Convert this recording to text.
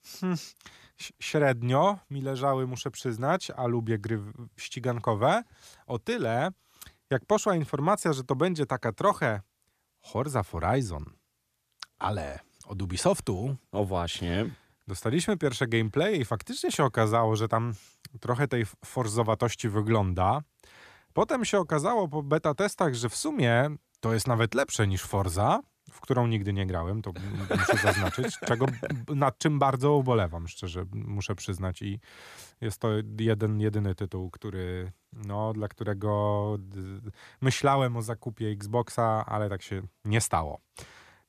średnio mi leżały, muszę przyznać, a lubię gry w- ścigankowe. O tyle, jak poszła informacja, że to będzie taka trochę Horza Horizon. Ale od Ubisoftu, o no właśnie, dostaliśmy pierwsze gameplay, i faktycznie się okazało, że tam trochę tej forzowatości wygląda. Potem się okazało po beta testach, że w sumie to jest nawet lepsze niż Forza, w którą nigdy nie grałem, to muszę zaznaczyć. Czego, nad czym bardzo ubolewam, szczerze, muszę przyznać. I jest to jeden, jedyny tytuł, który, no, dla którego myślałem o zakupie Xboxa, ale tak się nie stało.